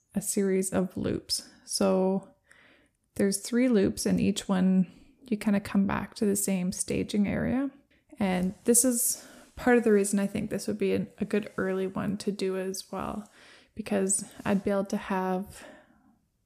a series of loops so there's three loops and each one you kind of come back to the same staging area and this is part of the reason i think this would be a good early one to do as well because i'd be able to have